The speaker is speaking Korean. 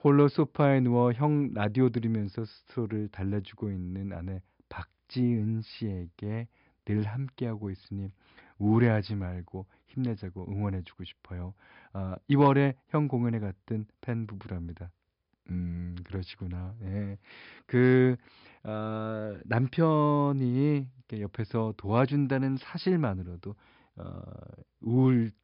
소파에 누워 형 라디오 들으면서 스토리를 달래주고 있는 아내 박지은 씨에게 늘 함께하고 있으니 우울해하지 말고 힘내자고 응원해주고 싶어요. 아, 이 월에 형 공연에 갔던 팬 부부랍니다. 음, 그러시구나. 예, 네. 그, 아, 남편이 옆에서 도와준다는 사실만으로도. 어,